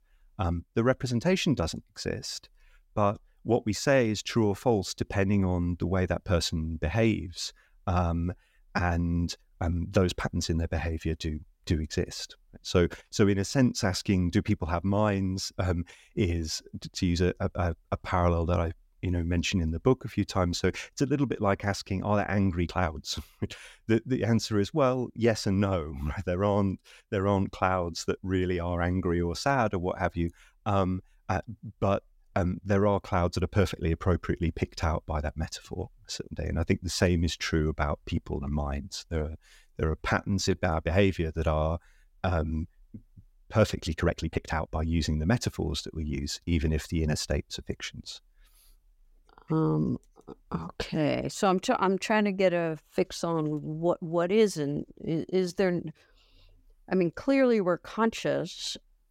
Um, the representation doesn't exist, but what we say is true or false depending on the way that person behaves, um, and, and those patterns in their behaviour do do exist. So, so in a sense, asking do people have minds um, is to use a, a a parallel that I you know in the book a few times. So it's a little bit like asking, are there angry clouds? the the answer is well, yes and no. There aren't there aren't clouds that really are angry or sad or what have you, um, uh, but. Um, there are clouds that are perfectly appropriately picked out by that metaphor, certain day. and I think the same is true about people and minds. There, are, there are patterns in our behavior that are um, perfectly correctly picked out by using the metaphors that we use, even if the inner states are fictions. Um, okay, so I'm tra- I'm trying to get a fix on what what is and is there. I mean, clearly we're conscious